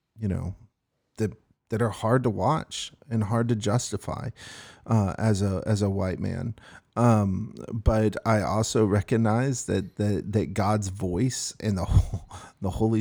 you know, that that are hard to watch and hard to justify uh, as a as a white man. Um, but I also recognize that that that God's voice and the whole, the Holy